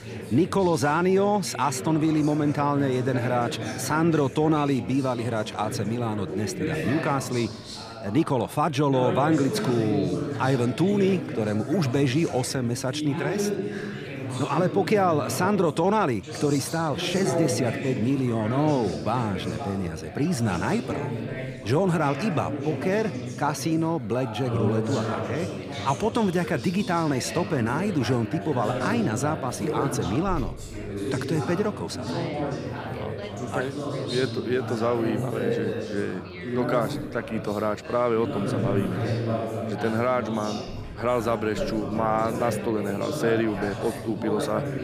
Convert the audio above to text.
Nikolo Zánio z Aston momentálne jeden hráč. Sandro Tonali, bývalý hráč AC miláno dnes teda v Newcastle. Nikolo Fadžolo v anglickú Ivan Tooney, ktorému už beží 8-mesačný trest. No ale pokiaľ Sandro Tonali, ktorý stál 65 miliónov, vážne peniaze, prizná najprv, že on hral iba poker, kasíno, blackjack, ruletu a také. A potom vďaka digitálnej stope nájdu, že on typoval aj na zápasy AC Milano. Tak to je 5 rokov sadzba. No, je to, je to, zaujímavé, že, že dokáže to takýto hráč, práve o tom sa bavíme, že, že ten hráč má, hral za Brešču, má nastolené, hral sériu B, postúpilo sa,